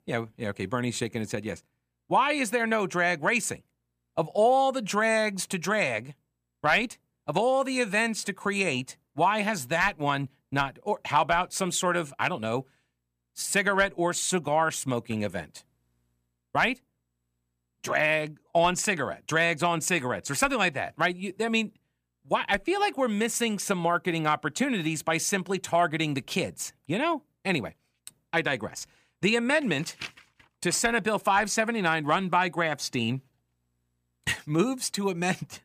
Yeah. yeah. Okay. Bernie's shaking his head. Yes. Why is there no drag racing? Of all the drags to drag, right? Of all the events to create, why has that one not or how about some sort of, I don't know cigarette or cigar smoking event, right? Drag on cigarette drags on cigarettes or something like that, right? You, I mean, why I feel like we're missing some marketing opportunities by simply targeting the kids, you know? Anyway, I digress. The amendment to Senate bill 579 run by Grafstein moves to amend.